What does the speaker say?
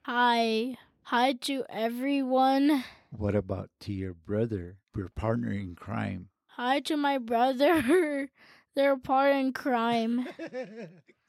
Hi. Hi to everyone. What about to your brother? We're partnering crime. Hi to my brother. They're partnering in crime.